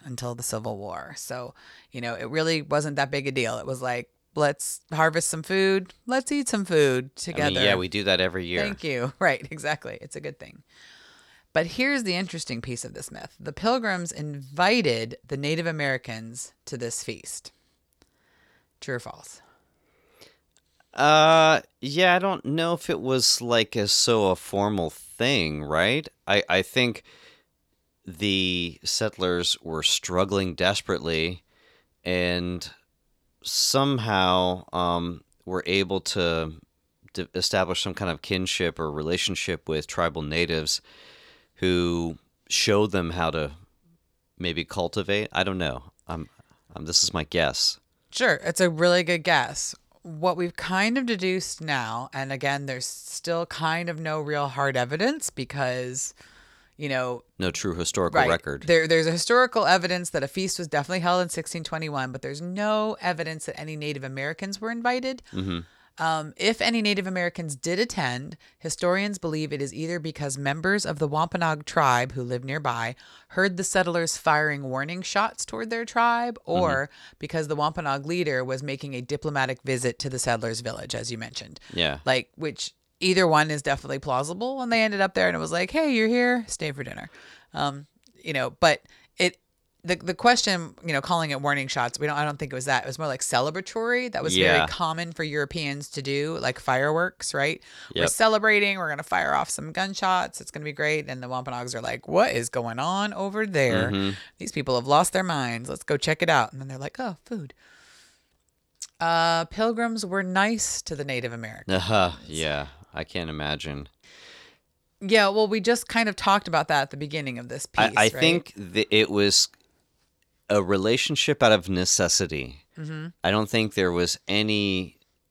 until the Civil War. So, you know, it really wasn't that big a deal. It was like, let's harvest some food, let's eat some food together. I mean, yeah, we do that every year. Thank you. Right, exactly. It's a good thing. But here's the interesting piece of this myth: the Pilgrims invited the Native Americans to this feast. True or false? Uh, yeah, I don't know if it was like a, so a formal thing, right? I I think the settlers were struggling desperately, and somehow um, were able to d- establish some kind of kinship or relationship with tribal natives. Who show them how to maybe cultivate I don't know I'm um, um, this is my guess. Sure, it's a really good guess. What we've kind of deduced now, and again, there's still kind of no real hard evidence because you know no true historical right, record. There, there's a historical evidence that a feast was definitely held in 1621 but there's no evidence that any Native Americans were invited mm-hmm um, if any native americans did attend historians believe it is either because members of the wampanoag tribe who lived nearby heard the settlers firing warning shots toward their tribe or mm-hmm. because the wampanoag leader was making a diplomatic visit to the settlers village as you mentioned. yeah like which either one is definitely plausible and they ended up there and it was like hey you're here stay for dinner um you know but it. The, the question, you know, calling it warning shots, we don't. I don't think it was that. It was more like celebratory. That was yeah. very common for Europeans to do, like fireworks, right? Yep. We're celebrating. We're gonna fire off some gunshots. It's gonna be great. And the Wampanoags are like, "What is going on over there? Mm-hmm. These people have lost their minds. Let's go check it out." And then they're like, "Oh, food." Uh, pilgrims were nice to the Native Americans. Uh-huh, yeah, I can't imagine. Yeah, well, we just kind of talked about that at the beginning of this piece. I, I right? think th- it was a relationship out of necessity mm-hmm. i don't think there was any